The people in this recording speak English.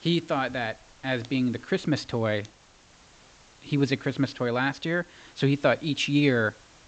he thought that as being the Christmas toy, he was a Christmas toy last year. So he thought each year